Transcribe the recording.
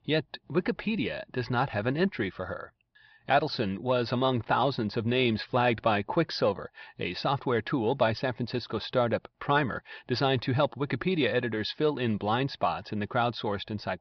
Yet Wikipedia does not have an entry for her. Adelson was among thousands of names flagged by Quicksilver, a software tool by San Francisco startup Primer, designed to help Wikipedia editors fill in blind spots in the crowdsourced